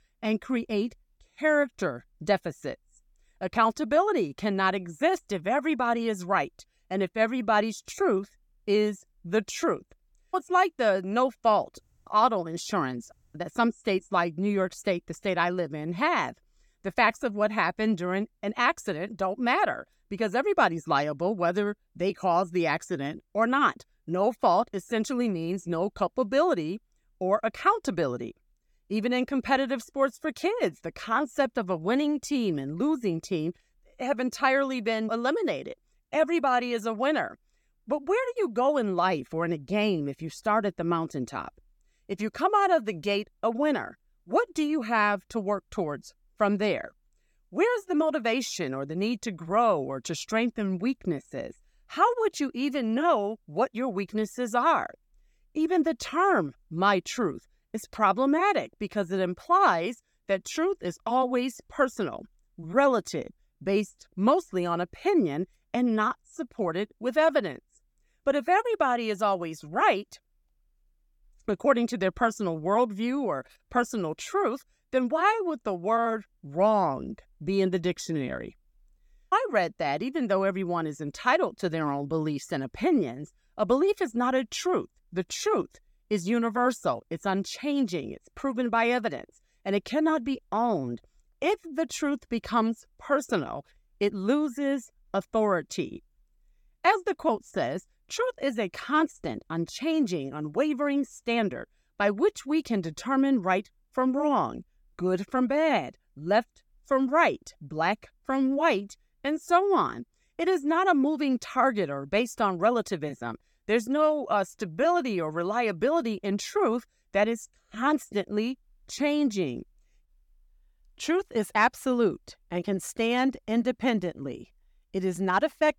and create character deficits. Accountability cannot exist if everybody is right and if everybody's truth is the truth. It's like the no fault. Auto insurance that some states, like New York State, the state I live in, have. The facts of what happened during an accident don't matter because everybody's liable whether they caused the accident or not. No fault essentially means no culpability or accountability. Even in competitive sports for kids, the concept of a winning team and losing team have entirely been eliminated. Everybody is a winner. But where do you go in life or in a game if you start at the mountaintop? If you come out of the gate a winner, what do you have to work towards from there? Where is the motivation or the need to grow or to strengthen weaknesses? How would you even know what your weaknesses are? Even the term my truth is problematic because it implies that truth is always personal, relative, based mostly on opinion and not supported with evidence. But if everybody is always right, According to their personal worldview or personal truth, then why would the word wrong be in the dictionary? I read that even though everyone is entitled to their own beliefs and opinions, a belief is not a truth. The truth is universal, it's unchanging, it's proven by evidence, and it cannot be owned. If the truth becomes personal, it loses authority. As the quote says, Truth is a constant, unchanging, unwavering standard by which we can determine right from wrong, good from bad, left from right, black from white, and so on. It is not a moving target or based on relativism. There's no uh, stability or reliability in truth that is constantly changing. Truth is absolute and can stand independently. It is not